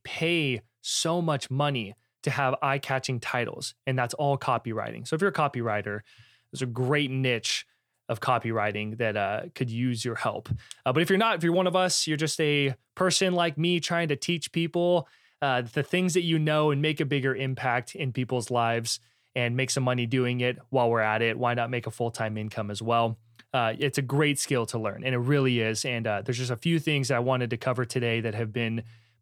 pay so much money to have eye-catching titles, and that's all copywriting. so if you're a copywriter, there's a great niche of copywriting that uh, could use your help. Uh, but if you're not, if you're one of us, you're just a person like me trying to teach people uh, the things that you know and make a bigger impact in people's lives and make some money doing it while we're at it. why not make a full-time income as well? Uh, it's a great skill to learn and it really is and uh, there's just a few things I wanted to cover today that have been